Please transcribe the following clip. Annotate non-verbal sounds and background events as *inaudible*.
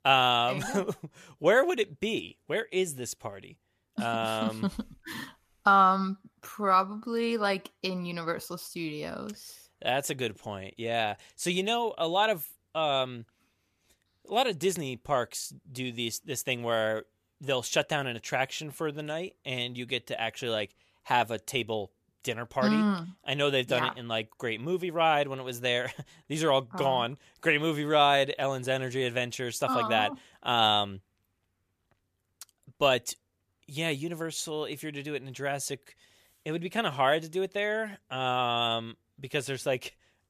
*laughs* where would it be? Where is this party? Um, *laughs* um Probably, like in Universal Studios, that's a good point, yeah, so you know a lot of um a lot of Disney parks do these this thing where they'll shut down an attraction for the night and you get to actually like have a table dinner party, mm. I know they've done yeah. it in like great movie ride when it was there, *laughs* these are all oh. gone, great movie ride, Ellen's energy adventure, stuff oh. like that, um, but yeah, universal, if you're to do it in a jurassic. It would be kind of hard to do it there um, because there's like